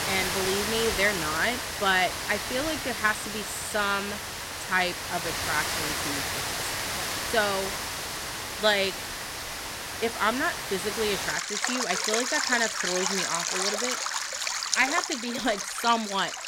And believe me, they're not. But I feel like there has to be some type of attraction to the person. So like if I'm not physically attracted to you, I feel like that kind of throws me off a little bit. I have to be like somewhat